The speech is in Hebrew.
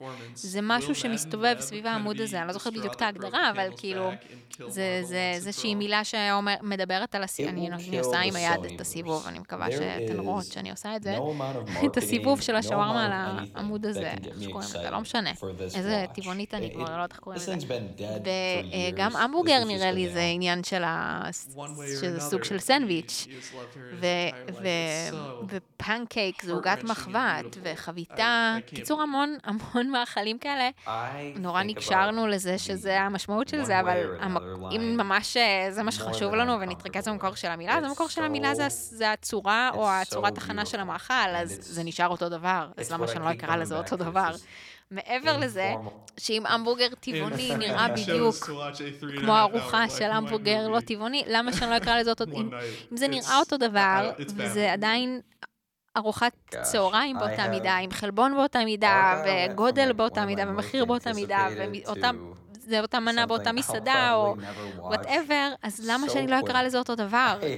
זה משהו שמסתובב סביב העמוד הזה, אני לא זוכרת בדיוק את ההגדרה, אבל כאילו, זה זה זה שהיא מילה שמדברת על הס... אני, אני עושה עם היד את הסיבוב, אני מקווה שאתן רואות שאני עושה את זה, את הסיבוב של השווארמה על העמוד הזה, איך שקוראים לזה, לא משנה. איזה טבעונית אני כבר, לא יודעת איך קוראים לזה. וגם המבוגר נראה לי זה עניין של ה... שזה סוג של סנדוויץ'. ופנקייק ו- ו- ו- זה עוגת מחבת וחביתה, קיצור המון המון מאכלים כאלה. נורא נקשרנו לזה שזה המשמעות של זה, אבל המק... אם ממש זה מה שחשוב לנו ונתרכז במקור של המילה, אז המקור של המילה זה, זה הצורה או הצורת החנה של המאכל, אז זה נשאר אותו דבר, אז למה שאני לא אקרא לזה אותו דבר? מעבר לזה, שאם המבורגר טבעוני נראה בדיוק... כמו הארוחה של המבוגר לא טבעוני, למה שאני לא אקרא לזה אותו... אם... אם זה נראה אותו דבר, וזה עדיין ארוחת צהריים באותה מידה, עם חלבון באותה מידה, וגודל באותה מידה, ומחיר באותה מידה, וזה אותה מנה באותה מסעדה, או וואטאבר, אז למה שאני לא אקרא לזה אותו דבר?